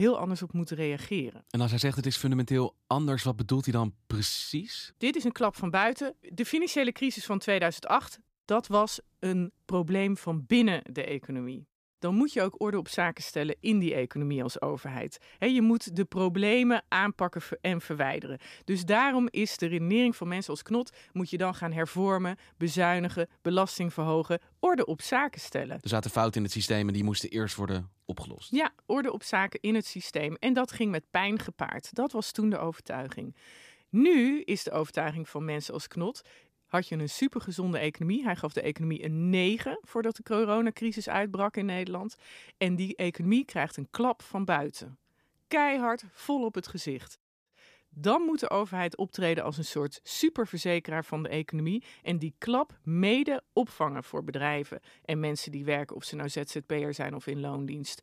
anders op moeten reageren. En als hij zegt: het is fundamenteel anders, wat bedoelt hij dan precies? Dit is een klap van buiten. De financiële crisis van 2008, dat was een probleem van binnen de economie. Dan moet je ook orde op zaken stellen in die economie als overheid. He, je moet de problemen aanpakken en verwijderen. Dus daarom is de redenering van mensen als Knot: moet je dan gaan hervormen, bezuinigen, belasting verhogen, orde op zaken stellen. er zaten fouten in het systeem en die moesten eerst worden opgelost? Ja, orde op zaken in het systeem. En dat ging met pijn gepaard. Dat was toen de overtuiging. Nu is de overtuiging van mensen als Knot. Had je een supergezonde economie? Hij gaf de economie een 9 voordat de coronacrisis uitbrak in Nederland. En die economie krijgt een klap van buiten. Keihard, vol op het gezicht. Dan moet de overheid optreden als een soort superverzekeraar van de economie. En die klap mede opvangen voor bedrijven en mensen die werken. Of ze nou ZZP'er zijn of in loondienst.